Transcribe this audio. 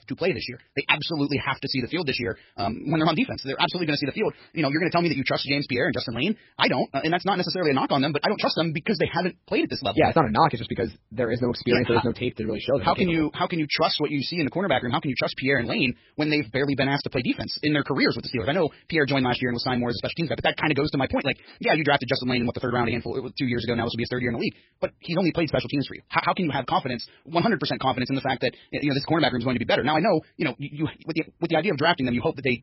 to play this year. They absolutely have to see the field this year um, when they're on defense. They're absolutely going to see the field. You know, you're going to tell me that you trust James Pierre and Justin Lane. I don't. Uh, And that's not necessarily a knock on them, but I don't trust them because they haven't played at this level. Yeah, it's not a knock. It's just because. There is no experience. Yeah, how, there is no tape to really show that How can capable. you? How can you trust what you see in the cornerback room? How can you trust Pierre and Lane when they've barely been asked to play defense in their careers with the Steelers? I know Pierre joined last year and was signed more as a special teams guy, but that kind of goes to my point. Like, yeah, you drafted Justin Lane in what the third round, a handful two years ago. Now this will be his third year in the league, but he's only played special teams for you. How, how can you have confidence? 100% confidence in the fact that you know this cornerback room is going to be better. Now I know, you know, you, you with the with the idea of drafting them, you hope that they,